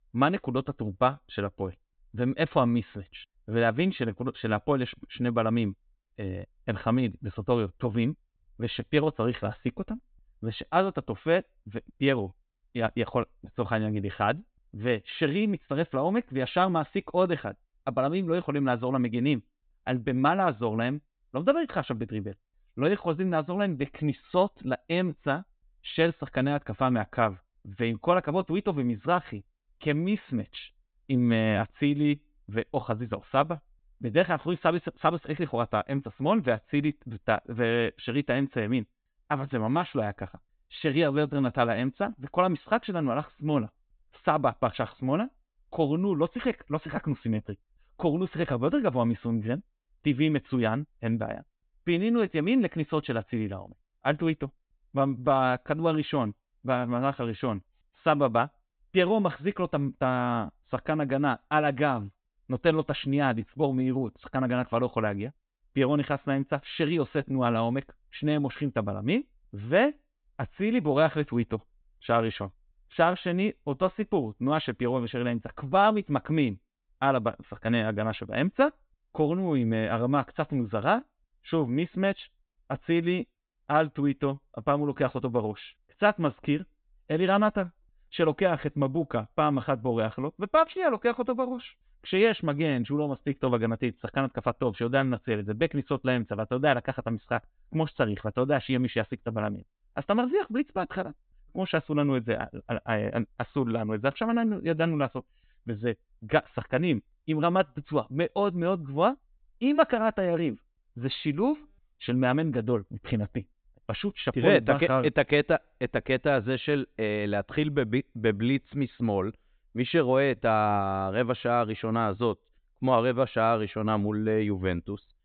מה נקודות התרופה של הפועל, ואיפה המיסוויץ', ולהבין שלפועל של יש שני בלמים, אלחמיד וסוטוריו, טובים, ושפיירו צריך להעסיק אותם, ושאז אתה תופל, ופיירו י- יכול, לצורך אני אגיד, אחד, ושרי מצטרף לעומק, וישר מעסיק עוד אחד. הבלמים לא יכולים לעזור למגינים. על במה לעזור להם? לא מדבר איתך עכשיו בדריבל. לא יכולים לעזור להם בכניסות לאמצע של שחקני התקפה מהקו. ועם כל הכבוד, ויטו ומזרחי. כמיסמץ' עם אצילי uh, ואו חזיזה או סבא, בדרך כלל סבא שיחק לכאורה את האמצע שמאל ואצילי ושרי את האמצע ימין. אבל זה ממש לא היה ככה. שרי הרבה יותר נטל האמצע וכל המשחק שלנו הלך שמאלה. סבא פשח שמאלה, קורנו, לא שיחק, לא שיחקנו סימטרי. קורנו שיחק הרבה יותר גבוה מסונגרן, טבעי מצוין, אין בעיה. פינינו את ימין לכניסות של אצילי לעומק. לא אל תוויטו. בכדור הראשון, במהלך הראשון, הראשון, סבא בא. פיירו מחזיק לו את השחקן הגנה על הגב, נותן לו את השנייה לצבור מהירות, שחקן הגנה כבר לא יכול להגיע. פיירו נכנס לאמצע, שרי עושה תנועה לעומק, שניהם מושכים את הבלמים, ואצילי בורח לטוויטו, שער ראשון. שער שני, אותו סיפור, תנועה של פיירו ושרי לאמצע, כבר מתמקמים על הב- שחקני ההגנה שבאמצע, קורנו עם uh, הרמה קצת מוזרה, שוב, מיסמץ', אצילי על טוויטו, הפעם הוא לוקח אותו בראש. קצת מזכיר, אלירן עטר. שלוקח את מבוקה, פעם אחת בורח לו, ופעם שנייה לוקח אותו בראש. כשיש מגן שהוא לא מספיק טוב הגנתית, שחקן התקפה טוב, שיודע לנצל את זה בכניסות לאמצע, ואתה יודע לקחת את המשחק כמו שצריך, ואתה יודע שיהיה מי שיעסיק את הבנמים, אז אתה מרוויח בליץ בהתחלה. כמו שעשו לנו את זה, עשו לנו את זה, עכשיו ידענו לעשות. וזה שחקנים עם רמת פיצוע מאוד מאוד גבוהה, עם הכרת היריב. זה שילוב של מאמן גדול, מבחינתי. פשוט שאפו, תראה, את, הכ... את, הקטע, את הקטע הזה של אה, להתחיל בב... בבליץ משמאל, מי שרואה את הרבע שעה הראשונה הזאת, כמו הרבע שעה הראשונה מול אה, יובנטוס,